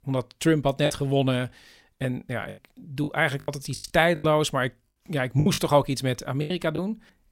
omdat Trump had net gewonnen en ja ik doe eigenlijk altijd iets tijdloos, maar ik, ja ik moest toch ook iets met Amerika doen.